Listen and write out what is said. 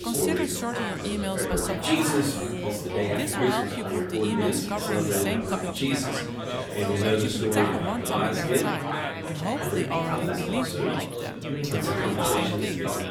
consider sorting your emails by subject line. This will help you group the emails covering the same topic together, so that you can tackle one topic at a time and hopefully already delete a bunch of them if they repeat the same things.